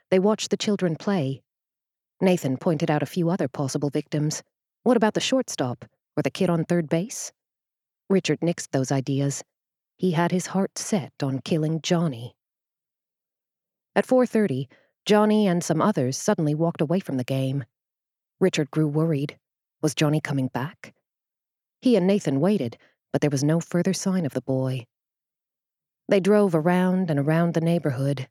they watched the children play. Nathan pointed out a few other possible victims. What about the shortstop or the kid on third base? Richard nixed those ideas. He had his heart set on killing Johnny. At 4:30, Johnny and some others suddenly walked away from the game richard grew worried was johnny coming back he and nathan waited but there was no further sign of the boy they drove around and around the neighborhood